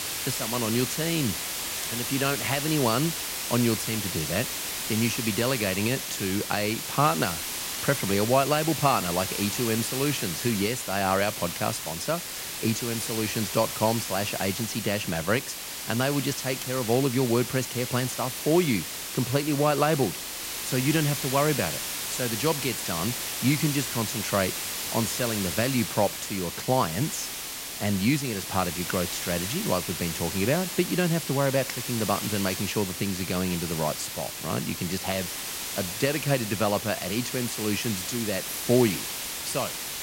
to someone on your team. And if you don't have anyone on your team to do that, then you should be delegating it to a partner. Preferably a white label partner like E2M Solutions, who, yes, they are our podcast sponsor, e2msolutions.com slash agency dash Mavericks. And they will just take care of all of your WordPress care plan stuff for you, completely white labeled. So you don't have to worry about it. So the job gets done. You can just concentrate on selling the value prop to your clients and using it as part of your growth strategy, like we've been talking about. But you don't have to worry about clicking the buttons and making sure the things are going into the right spot, right? You can just have a dedicated developer at e2m solutions do that for you so